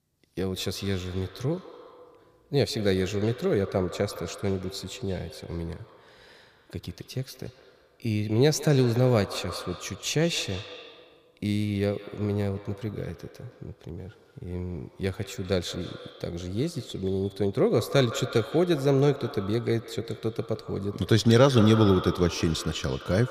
я вот сейчас езжу в метро, ну, я всегда езжу в метро, я там часто что-нибудь сочиняется у меня, какие-то тексты, и меня стали узнавать сейчас вот чуть чаще, и я, меня вот напрягает это, например. И я хочу дальше так же ездить, чтобы меня никто не трогал. Стали что-то ходят за мной, кто-то бегает, что-то кто-то подходит. Ну, то есть ни разу не было вот этого ощущения сначала.